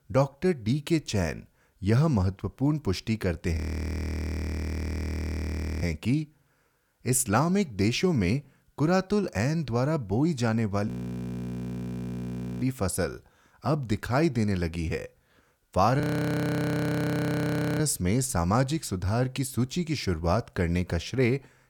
doctor D के चैन यह महत्वपूर्ण पुष्टि करते हैं कि इस्लामिक देशों में कुरातुल एन द्वारा बोई जाने वाली फसल अब दिखाई देने लगी है वारस में सामाजिक सुधार की सूची की शुरुआत करने का श्रेय